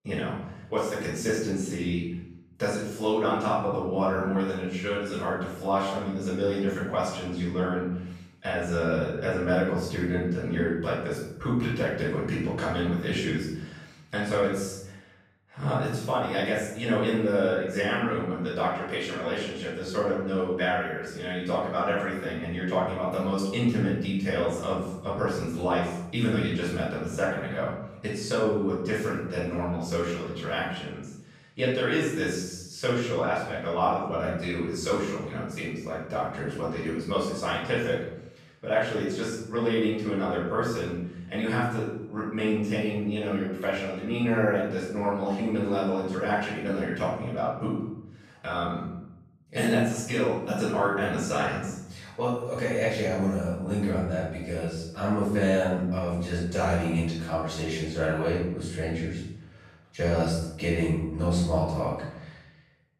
you know what's the consistency does it float on top of the water more than it should is it hard to flush I mean there's a million different questions you learn as a as a medical student and you're like this poop detective when people come in with issues and so it's uh, it's funny. I guess, you know, in the exam room with the doctor patient relationship, there's sort of no barriers. You know, you talk about everything and you're talking about the most intimate details of a person's life, even though you just met them a second ago. It's so different than normal social interactions. Yet there is this social aspect. A lot of what I do is social. You know, it seems like doctors, what they do is mostly scientific. But actually, it's just relating to another person. And you have to re- maintain, you know, your professional demeanor and this normal human level interaction, even though you're talking about poop. Um, yeah. And that's a skill, that's an art and a science. Well, okay. Actually, I want to linger on that because I'm a fan of just diving into conversations right away with strangers, just getting no small talk.